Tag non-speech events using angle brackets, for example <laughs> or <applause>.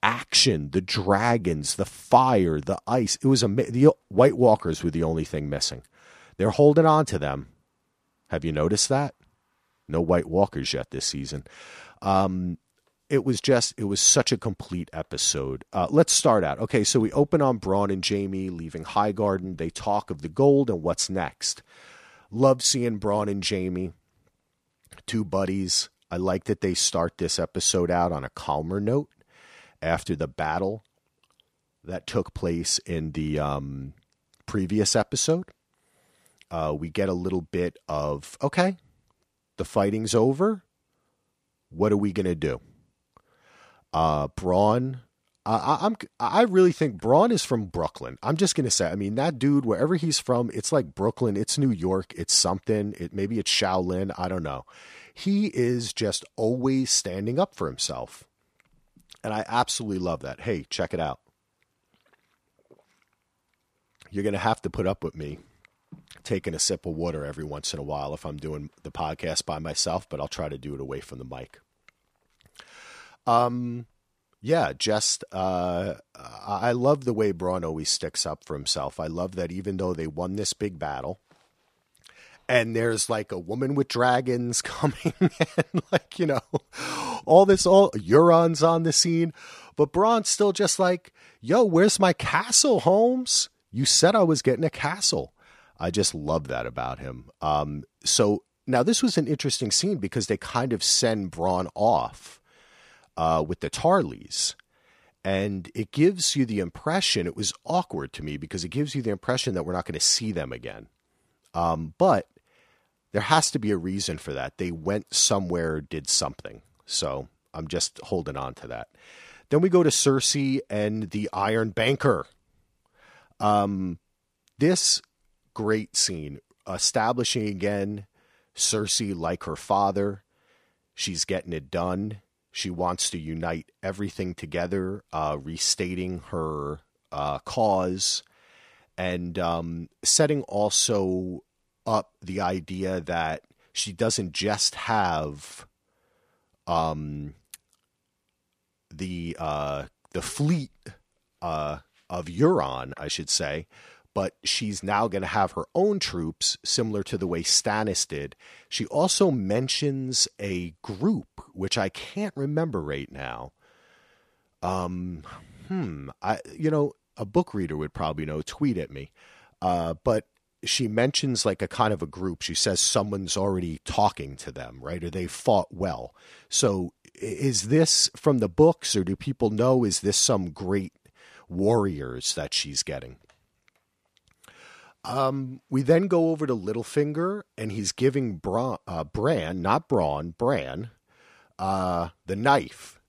action the dragons the fire the ice it was a the white walkers were the only thing missing they're holding on to them have you noticed that no white walkers yet this season um it was just, it was such a complete episode. Uh, let's start out. Okay, so we open on Braun and Jamie leaving High Garden. They talk of the gold and what's next. Love seeing Braun and Jamie, two buddies. I like that they start this episode out on a calmer note after the battle that took place in the um, previous episode. Uh, we get a little bit of, okay, the fighting's over. What are we going to do? uh braun uh, i i'm i really think braun is from brooklyn i'm just gonna say i mean that dude wherever he's from it's like brooklyn it's new york it's something it maybe it's shaolin i don't know he is just always standing up for himself and i absolutely love that hey check it out you're gonna have to put up with me taking a sip of water every once in a while if i'm doing the podcast by myself but i'll try to do it away from the mic um yeah, just uh I love the way Braun always sticks up for himself. I love that even though they won this big battle and there's like a woman with dragons coming <laughs> and like, you know, all this all Euron's on the scene. But Braun's still just like, yo, where's my castle, Holmes? You said I was getting a castle. I just love that about him. Um so now this was an interesting scene because they kind of send Braun off. Uh, with the Tarleys. And it gives you the impression, it was awkward to me because it gives you the impression that we're not going to see them again. Um, but there has to be a reason for that. They went somewhere, did something. So I'm just holding on to that. Then we go to Cersei and the Iron Banker. Um, this great scene establishing again Cersei, like her father, she's getting it done. She wants to unite everything together, uh, restating her uh, cause and um, setting also up the idea that she doesn't just have um, the uh, the fleet uh, of Euron, I should say. But she's now going to have her own troops, similar to the way Stannis did. She also mentions a group, which I can't remember right now. Um, hmm, I you know, a book reader would probably know. Tweet at me. Uh, but she mentions like a kind of a group. She says someone's already talking to them, right? Or they fought well. So is this from the books, or do people know? Is this some great warriors that she's getting? Um, we then go over to Littlefinger, and he's giving Bra- uh, Bran, not Braun, Bran, uh, the knife,